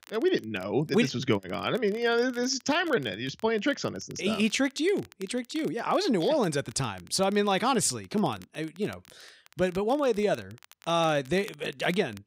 And we didn't know that we this d- was going on. I mean, you know, this is time remnant. He's playing tricks on us and stuff. He, he tricked you. He tricked you. Yeah, I was in New yeah. Orleans at the time. So I mean like honestly, come on. I, you know, but but one way or the other, uh, they again,